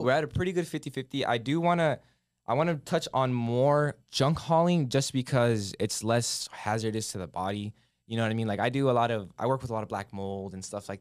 we're at a pretty good 50 50 I do want to I want to touch on more junk hauling just because it's less hazardous to the body you know what I mean like I do a lot of I work with a lot of black mold and stuff